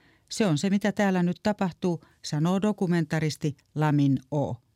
Se on se, mitä täällä nyt tapahtuu, sanoo dokumentaristi Lamin O.